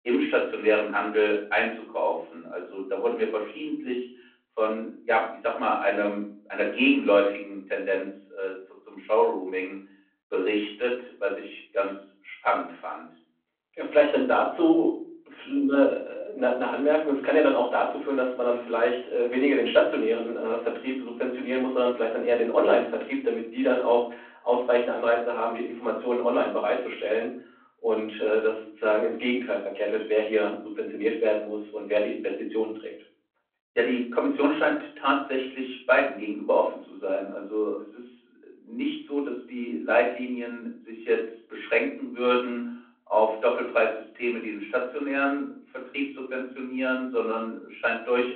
im stationären Handel einzukaufen. Also da wurde mir verschiedentlich von ja, ich sag mal einem, einer gegenläufigen Tendenz äh, zu, zum Showrooming berichtet, was ich ganz spannend fand. Ja, vielleicht dann dazu eine, eine Anmerkung. Es kann ja dann auch dazu führen, dass man dann vielleicht weniger den stationären Vertrieb subventionieren muss, sondern vielleicht dann eher den Online-Vertrieb, damit die dann auch ausreichende Anreize haben, die Informationen online bereitzustellen. Und äh, dass es sozusagen ins Gegenteil verkehrt wird, wer hier subventioniert werden muss und wer die Investitionen trägt. Ja, die Kommission scheint tatsächlich beiden gegenüber offen zu sein. Also, es ist nicht so, dass die Leitlinien sich jetzt beschränken würden auf Doppelpreissysteme, die den stationären Vertrieb subventionieren, sondern scheint